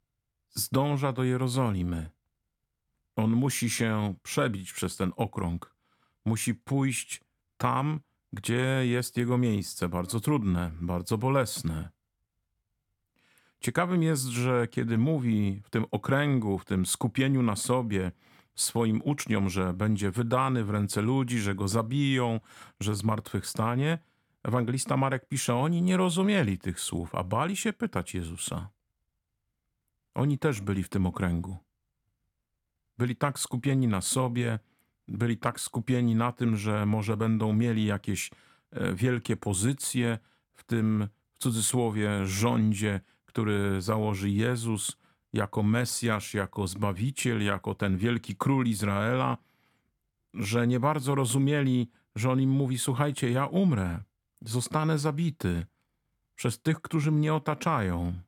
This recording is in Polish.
Zdąża do Jerozolimy. On musi się przebić przez ten okrąg, musi pójść tam, gdzie jest jego miejsce, bardzo trudne, bardzo bolesne. Ciekawym jest, że kiedy mówi w tym okręgu, w tym skupieniu na sobie, swoim uczniom, że będzie wydany w ręce ludzi, że go zabiją, że z martwych stanie, ewangelista Marek pisze: Oni nie rozumieli tych słów, a bali się pytać Jezusa. Oni też byli w tym okręgu. Byli tak skupieni na sobie, byli tak skupieni na tym, że może będą mieli jakieś wielkie pozycje w tym w cudzysłowie rządzie, który założy Jezus jako mesjasz, jako zbawiciel, jako ten wielki król Izraela, że nie bardzo rozumieli, że on im mówi: Słuchajcie, ja umrę, zostanę zabity przez tych, którzy mnie otaczają